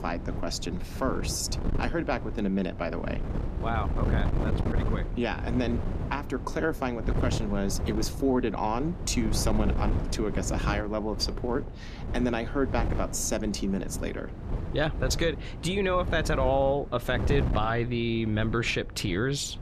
the question first i heard back within a minute by the way wow okay that's pretty quick yeah and then after clarifying what the question was it was forwarded on to someone on to i guess a higher level of support and then i heard back about 17 minutes later yeah that's good do you know if that's at all affected by the membership tiers